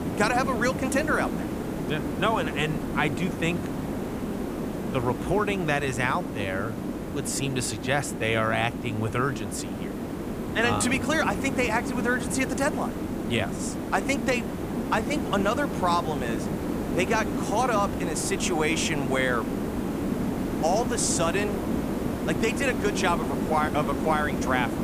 you got to have a real contender out there. Yeah. No. And and I do think the reporting that is out there would seem to suggest they are acting with urgency here. And Um, And to be clear, I think they acted with urgency at the deadline. Yes. I think they. I think another problem is they got caught up in a situation where all of a sudden like they did a good job of require, of acquiring draft